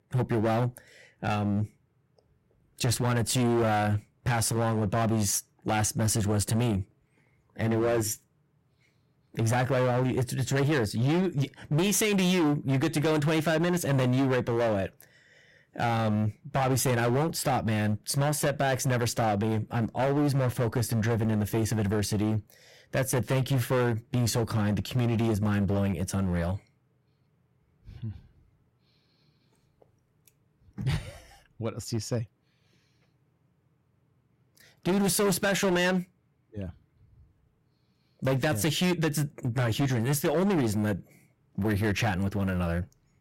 Hope you're well. Um, just wanted to uh, pass along what Bobby's last message was to me, and it was exactly like all. You, it's, it's right here. Is you, you me saying to you, you get to go in 25 minutes, and then you right below it um bobby saying i won't stop man small setbacks never stop me i'm always more focused and driven in the face of adversity that said thank you for being so kind the community is mind-blowing it's unreal what else do you say dude was so special man yeah like that's yeah. a huge that's not a huge reason it's the only reason that we're here chatting with one another